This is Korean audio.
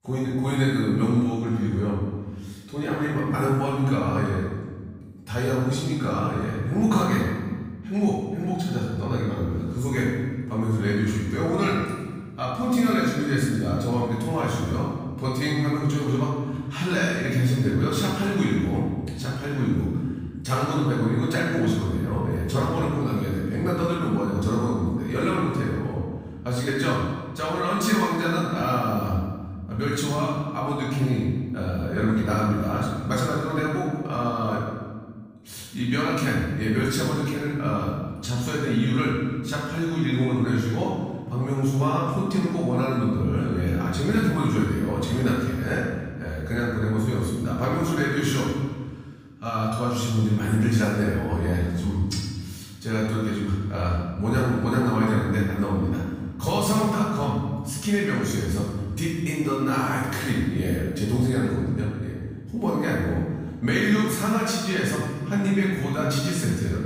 고인, 고인의 그 명복을 빌고요. 돈이 아무리 많으면 뭐합니까? 예. 다이하면 끝이니까. 예. 행복하게, 행복, 행복 찾아서 떠나기 바랍니다. 그 속에 박명수 레디오쇼 있고요. 오늘, 아, 폰팅 할래 준비됐습니다. 되 저와 함께 통화하시고요. 폰팅 하면 그쪽에서 무조건 할래! 이렇게 하시면 되고요. 샵8910. 샵8910. 장문은 100원이고, 짧은 건 50원이에요. 예, 전화번호 꼭 남겨야 돼. 100나 떠들면 뭐하냐고 전화번호가 없는데. 연락을 못해요. 아시겠죠? 자, 오늘 런치의 왕자는, 아, 멸치와 아몬드 캔이, 아 여러분께 나갑니다. 마찬가지로 내가 꼭, 아이 멸아 캔, 예, 멸치 아몬드 캔을, 아 잡수해야 된 이유를 샵8 9 1 0으로 보내주시고, 박명수가 폰팅을 꼭 원하는 분들, 예, 아, 재미나게 보여줘야 돼요. 재미나게. 예, 그냥 보내면 소용 이 없습니다. 박명수 레디오쇼. 아, 도와주신 분들이 많이 늘지 않네요. 예, 좀, 제가 또 이렇게 좀, 모양, 아, 모양 나와야 되는데, 안 나옵니다. 거성닷컴, 스킨의 명수에서, 딥인더나잇 크림, 예, 제 동생이 하는 거거든요. 예, 홍보하는 게 아니고, 메일유업 상하치즈에서, 한입의 고다 치즈 세트,